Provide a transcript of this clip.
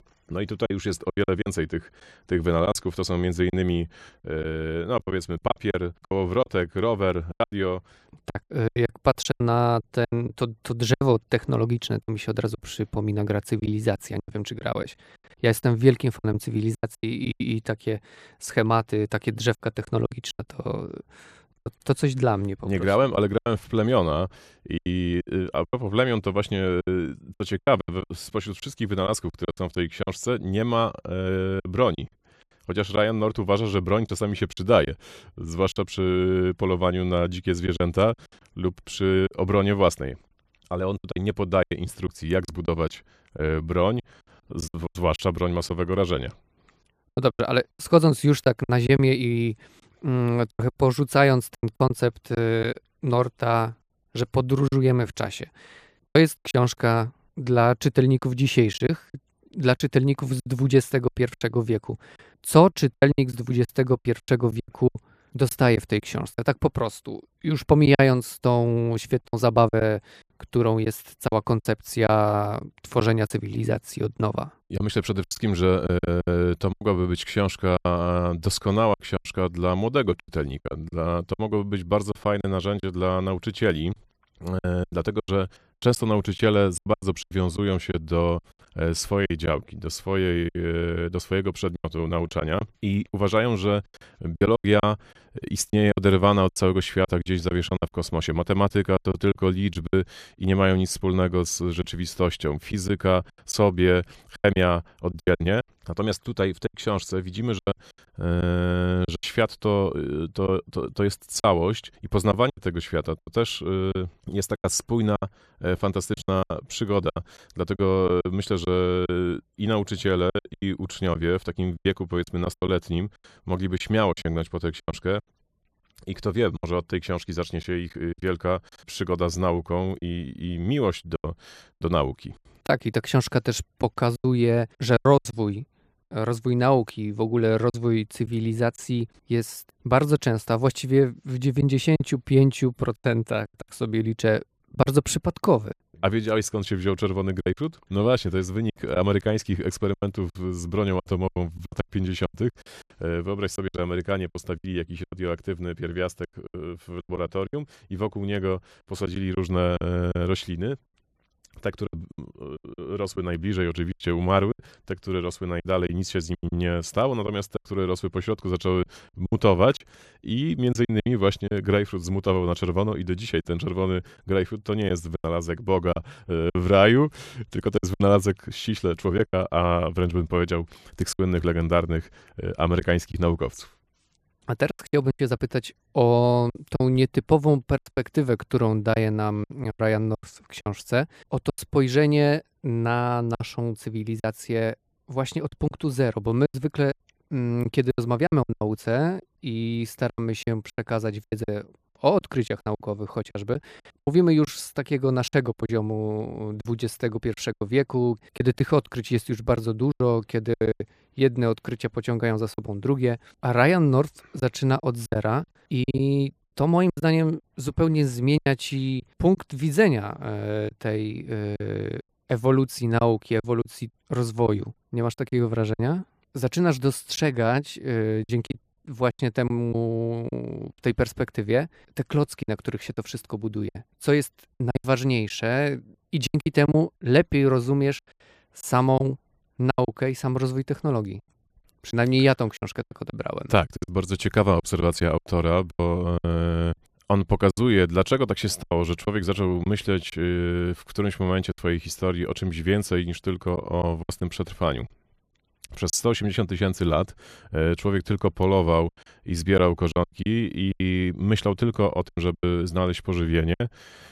No i tutaj już jest o wiele więcej tych, tych wynalazków. To są między innymi, yy, no powiedzmy papier, kołowrotek, rower, radio. Tak, jak patrzę na ten, to, to drzewo technologiczne, to mi się od razu przypomina gra cywilizacja. Nie wiem, czy grałeś. Ja jestem wielkim fanem cywilizacji i, i takie schematy, takie drzewka technologiczne to... To, to coś dla mnie. Poprosi. Nie grałem, ale grałem w plemiona. I a propos plemion, to właśnie co ciekawe, spośród wszystkich wynalazków, które są w tej książce, nie ma e, broni. Chociaż Ryan Nort uważa, że broń czasami się przydaje. Zwłaszcza przy polowaniu na dzikie zwierzęta lub przy obronie własnej. Ale on tutaj nie podaje instrukcji, jak zbudować e, broń, zwłaszcza broń masowego rażenia. No dobrze, ale schodząc już tak na ziemię i trochę porzucając ten koncept norta, że podróżujemy w czasie. To jest książka dla czytelników dzisiejszych, dla czytelników z XXI wieku. Co czytelnik z XXI wieku Dostaję w tej książce. Tak po prostu. Już pomijając tą świetną zabawę, którą jest cała koncepcja tworzenia cywilizacji od nowa. Ja myślę przede wszystkim, że to mogłaby być książka, doskonała książka dla młodego czytelnika. Dla, to mogłoby być bardzo fajne narzędzie dla nauczycieli. Dlatego, że często nauczyciele za bardzo przywiązują się do swojej działki, do, swojej, do swojego przedmiotu nauczania i uważają, że biologia. Istnieje oderwana od całego świata, gdzieś zawieszona w kosmosie. Matematyka to tylko liczby i nie mają nic wspólnego z rzeczywistością. Fizyka, sobie, chemia oddzielnie. Natomiast tutaj, w tej książce, widzimy, że, e, że świat to, to, to, to jest całość i poznawanie tego świata to też e, jest taka spójna. Fantastyczna przygoda, dlatego myślę, że i nauczyciele, i uczniowie w takim wieku, powiedzmy, nastoletnim mogliby śmiało sięgnąć po tę książkę. I kto wie, może od tej książki zacznie się ich wielka przygoda z nauką i, i miłość do, do nauki. Tak, i ta książka też pokazuje, że rozwój, rozwój nauki, w ogóle rozwój cywilizacji jest bardzo częsta. właściwie w 95% tak sobie liczę bardzo przypadkowy. A wiedziałeś skąd się wziął czerwony grejpfrut? No właśnie, to jest wynik amerykańskich eksperymentów z bronią atomową w latach 50. Wyobraź sobie, że Amerykanie postawili jakiś radioaktywny pierwiastek w laboratorium i wokół niego posadzili różne rośliny. Te, które rosły najbliżej, oczywiście umarły, te, które rosły najdalej, nic się z nimi nie stało, natomiast te, które rosły po środku, zaczęły mutować I między innymi właśnie grejfut zmutował na czerwono i do dzisiaj ten czerwony grejfrut to nie jest wynalazek Boga w raju, tylko to jest wynalazek ściśle człowieka, a wręcz bym powiedział, tych słynnych, legendarnych amerykańskich naukowców. A teraz chciałbym Cię zapytać o tą nietypową perspektywę, którą daje nam Ryan North w książce, o to spojrzenie na naszą cywilizację właśnie od punktu zero, bo my zwykle, kiedy rozmawiamy o nauce i staramy się przekazać wiedzę, o odkryciach naukowych chociażby. Mówimy już z takiego naszego poziomu XXI wieku, kiedy tych odkryć jest już bardzo dużo, kiedy jedne odkrycia pociągają za sobą drugie. A Ryan North zaczyna od zera, i to moim zdaniem zupełnie zmienia ci punkt widzenia tej ewolucji nauki, ewolucji rozwoju. Nie masz takiego wrażenia? Zaczynasz dostrzegać dzięki. Właśnie temu, w tej perspektywie, te klocki, na których się to wszystko buduje. Co jest najważniejsze, i dzięki temu lepiej rozumiesz samą naukę i sam rozwój technologii. Przynajmniej ja tą książkę tak odebrałem. Tak, to jest bardzo ciekawa obserwacja autora, bo on pokazuje, dlaczego tak się stało, że człowiek zaczął myśleć w którymś momencie swojej historii o czymś więcej niż tylko o własnym przetrwaniu. Przez 180 tysięcy lat człowiek tylko polował i zbierał korzonki, i myślał tylko o tym, żeby znaleźć pożywienie.